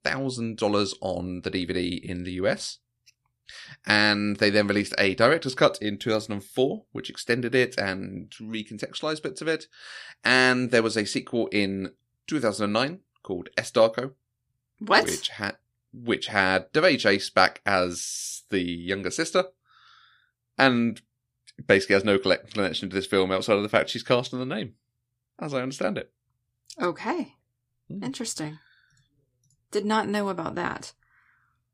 $500,000 on the DVD in the US. And they then released a director's cut in two thousand and four, which extended it and recontextualized bits of it. And there was a sequel in two thousand and nine called Estarco, which had which had Devay Chase back as the younger sister, and basically has no connection to this film outside of the fact she's cast in the name, as I understand it. Okay, interesting. Did not know about that.